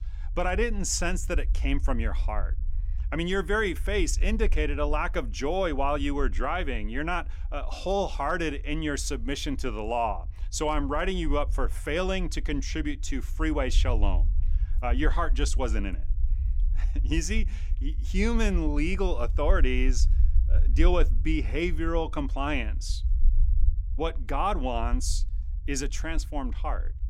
but I didn't sense that it came from your heart." I mean, your very face indicated a lack of joy while you were driving. You're not uh, wholehearted in your submission to the law. So I'm writing you up for failing to contribute to freeway shalom. Uh, your heart just wasn't in it. Easy. Human legal authorities uh, deal with behavioral compliance. What God wants is a transformed heart.